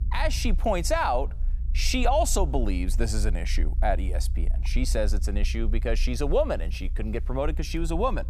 As she points out, she also believes this is an issue at ESPN. She says it's an issue because she's a woman and she couldn't get promoted because she was a woman.